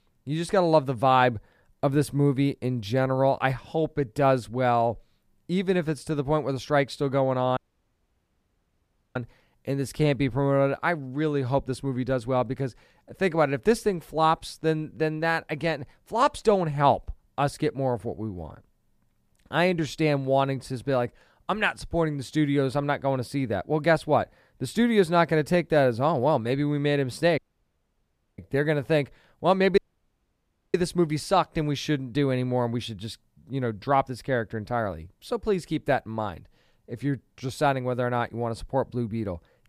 You just gotta love the vibe of this movie in general. I hope it does well. Even if it's to the point where the strike's still going on and this can't be promoted. I really hope this movie does well because think about it. If this thing flops, then then that again, flops don't help us get more of what we want. I understand wanting to just be like, I'm not supporting the studios. I'm not going to see that. Well guess what? The studio's not going to take that as, oh, well, maybe we made a mistake. They're going to think, well, maybe this movie sucked and we shouldn't do anymore and we should just, you know, drop this character entirely. So please keep that in mind if you're deciding whether or not you want to support Blue Beetle.